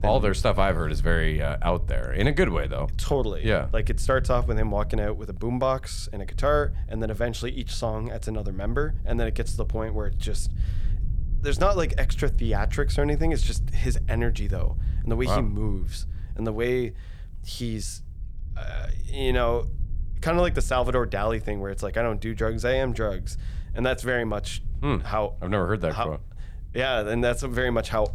And All their stuff I've heard is very uh, out there in a good way, though. Totally. Yeah. Like it starts off with him walking out with a boombox and a guitar, and then eventually each song adds another member. And then it gets to the point where it's just, there's not like extra theatrics or anything. It's just his energy, though, and the way wow. he moves, and the way he's, uh, you know, kind of like the Salvador Dali thing where it's like, I don't do drugs, I am drugs. And that's very much hmm. how I've never heard that before. Yeah, and that's very much how